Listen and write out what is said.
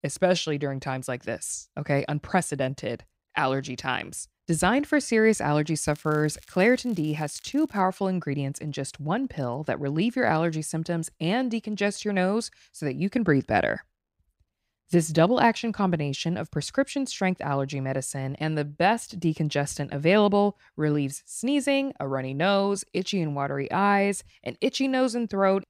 especially during times like this, okay? Unprecedented. Allergy times. Designed for serious allergy sufferers, Claritin D has two powerful ingredients in just one pill that relieve your allergy symptoms and decongest your nose so that you can breathe better. This double action combination of prescription strength allergy medicine and the best decongestant available relieves sneezing, a runny nose, itchy and watery eyes, an itchy nose and throat,